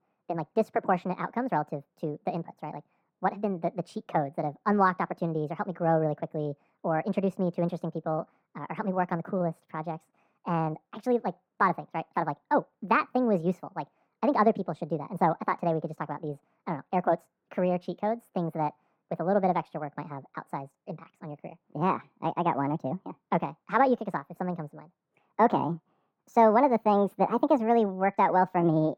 been like disproportionate outcomes relative to the inputs right like what have been the the cheat codes that have unlocked opportunities or helped me grow really quickly or introduced me to interesting people uh, or helped me work on the coolest projects and actually like thought of things right thought of like oh that thing was useful like i think other people should do that and so i thought today we could just talk about these i don't know air quotes career cheat codes things that with a little bit of extra work, might have outsized impacts on your career. Yeah, I, I got one or two. Yeah. Okay. How about you kick us off if something comes to mind? Okay. So, one of the things that I think has really worked out well for me